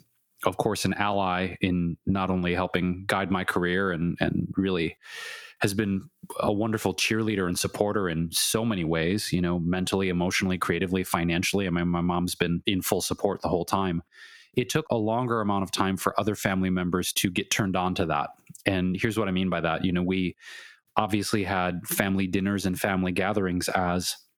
of course an ally in not only helping guide my career and and really has been a wonderful cheerleader and supporter in so many ways you know mentally emotionally creatively financially and I mean my mom's been in full support the whole time it took a longer amount of time for other family members to get turned on to that and here's what i mean by that you know we obviously had family dinners and family gatherings as